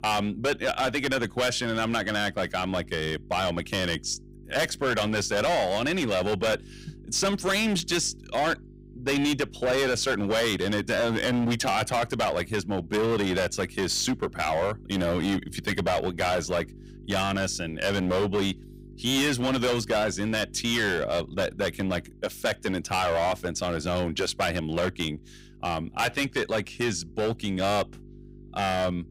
but I think another question, and I'm not gonna act like I'm like a biomechanics expert on this at all on any level. But some frames just aren't. They need to play at a certain weight, and it. And we t- I talked about like his mobility, that's like his superpower. You know, you, if you think about what guys like. Giannis and Evan Mobley he is one of those guys in that tier of uh, that that can like affect an entire offense on his own just by him lurking um I think that like his bulking up um